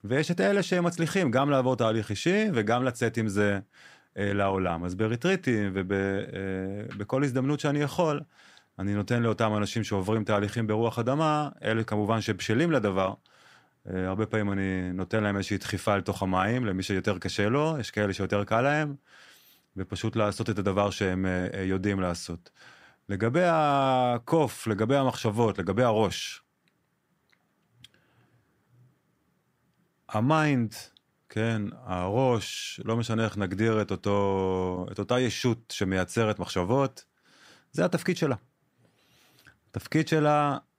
ויש את אלה שהם מצליחים גם לעבור תהליך אישי וגם לצאת עם זה אה, לעולם. אז בריטריטים ובכל אה, הזדמנות שאני יכול, אני נותן לאותם אנשים שעוברים תהליכים ברוח אדמה, אלה כמובן שבשלים לדבר, אה, הרבה פעמים אני נותן להם איזושהי דחיפה אל תוך המים, למי שיותר קשה לו, יש כאלה שיותר קל להם, ופשוט לעשות את הדבר שהם אה, אה, יודעים לעשות. לגבי הקוף, לגבי המחשבות, לגבי הראש, המיינד, כן, הראש, לא משנה איך נגדיר את אותו, את אותה ישות שמייצרת מחשבות, זה התפקיד שלה. התפקיד שלה